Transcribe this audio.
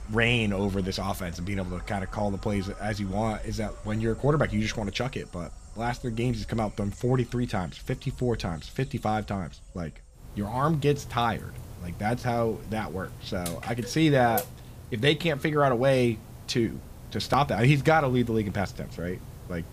reign over this offense and being able to kind of call the plays as you want is that when you're a quarterback you just want to chuck it but last three games he's come out them 43 times 54 times 55 times like your arm gets tired like that's how that works so i could see that if they can't figure out a way to to stop that I mean, he's got to lead the league in pass attempts right like